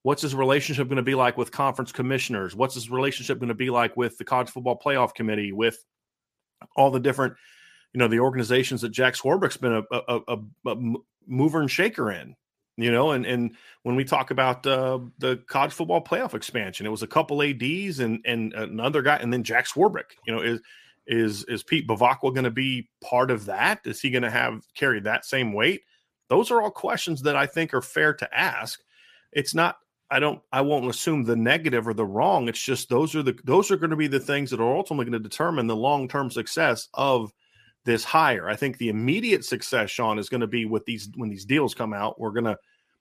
what's his relationship going to be like with conference commissioners? What's his relationship going to be like with the college football playoff committee? With all the different, you know, the organizations that Jack Swarbrick's been a, a, a, a mover and shaker in, you know, and and when we talk about uh, the college football playoff expansion, it was a couple ads and and another guy, and then Jack Swarbrick. You know, is is is Pete Bavakwa going to be part of that? Is he going to have carry that same weight? Those are all questions that I think are fair to ask. It's not, I don't, I won't assume the negative or the wrong. It's just those are the, those are going to be the things that are ultimately going to determine the long term success of this hire. I think the immediate success, Sean, is going to be with these, when these deals come out, we're going to,